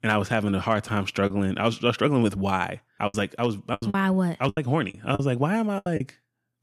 and I was having a hard time struggling. I was, I was struggling with why. I was like, I was, I was, why what? I was like, horny. I was like, why am I like,